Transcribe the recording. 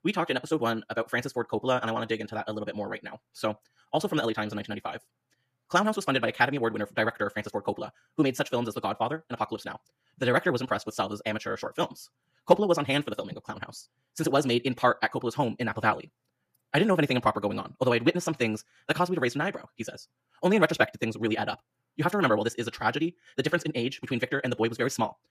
We talked in episode one about Francis Ford Coppola, and I want to dig into that a little bit more right now. So, also from the LA Times in 1995. Clownhouse was funded by Academy Award winner director Francis Ford Coppola, who made such films as The Godfather and Apocalypse Now. The director was impressed with Salva's amateur short films. Coppola was on hand for the filming of Clown House, since it was made in part at Coppola's home in Napa Valley. I didn't know of anything improper going on, although I had witnessed some things that caused me to raise an eyebrow, he says. Only in retrospect did things really add up. You have to remember, while this is a tragedy, the difference in age between Victor and the boy was very small.